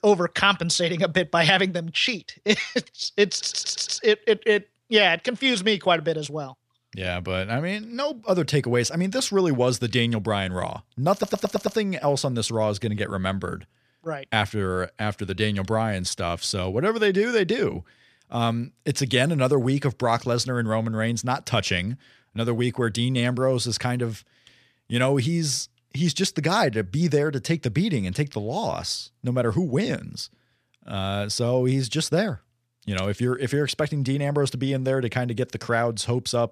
overcompensating a bit by having them cheat. It's it's it it it yeah, it confused me quite a bit as well. Yeah, but I mean no other takeaways. I mean, this really was the Daniel Bryan Raw. Nothing else on this raw is gonna get remembered. Right. After after the Daniel Bryan stuff. So whatever they do, they do. Um it's again another week of Brock Lesnar and Roman Reigns not touching. Another week where Dean Ambrose is kind of, you know, he's He's just the guy to be there to take the beating and take the loss, no matter who wins. Uh, So he's just there, you know. If you're if you're expecting Dean Ambrose to be in there to kind of get the crowd's hopes up